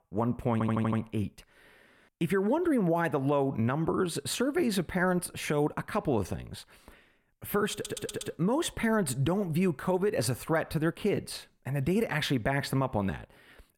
if you're wondering why the low numbers, surveys of parents showed a couple of things. First, most parents don't view COVID as a threat to their kids, and the data actually backs them up on that.